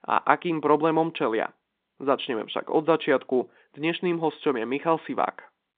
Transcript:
a akým problémom čelia. Začneme však od začiatku. Dnešným hostom je Michal Sivák.